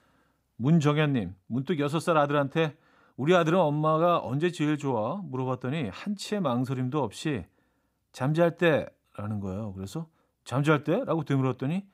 문정현님, 문득 6살 아들한테, 우리 아들은 엄마가 언제 제일 좋아? 물어봤더니, 한치의 망설임도 없이, 잠잘 때? 라는 거예요. 그래서, 잠잘 때? 라고 되물었더니,